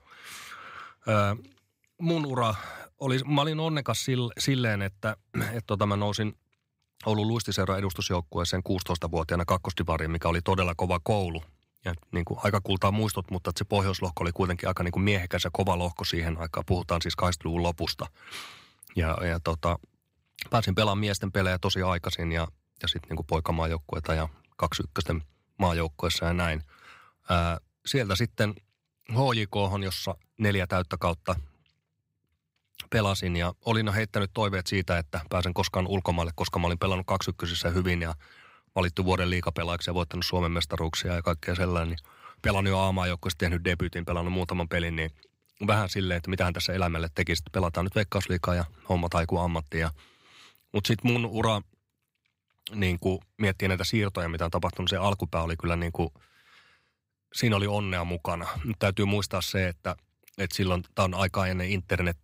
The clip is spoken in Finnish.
mun ura oli, mä olin onnekas sille, silleen, että, että tota, mä nousin Oulun luistiseuran edustusjoukkueeseen 16-vuotiaana kakkostivariin, mikä oli todella kova koulu ja niin aika kultaa muistut, mutta että se pohjoislohko oli kuitenkin aika niin miehekäs ja kova lohko siihen aikaan. Puhutaan siis kaistelun lopusta. Ja, ja tota, pääsin pelaamaan miesten pelejä tosi aikaisin ja, ja sitten niin kuin ja kaksi ykkösten ja näin. Ää, sieltä sitten hjk jossa neljä täyttä kautta pelasin ja olin heittänyt toiveet siitä, että pääsen koskaan ulkomaille, koska mä olin pelannut kaksi hyvin ja valittu vuoden liikapelaiksi ja voittanut Suomen mestaruuksia ja kaikkea sellainen. Niin pelannut jo aamaa joukkoista, tehnyt debyytin, pelannut muutaman pelin, niin vähän silleen, että mitähän tässä elämälle tekisi. Pelataan nyt veikkausliikaa ja homma taikuu ammattia. Ja... Mutta sitten mun ura niin näitä siirtoja, mitä on tapahtunut. Se alkupää oli kyllä niin kun... siinä oli onnea mukana. Nyt täytyy muistaa se, että et silloin tämä on aika ennen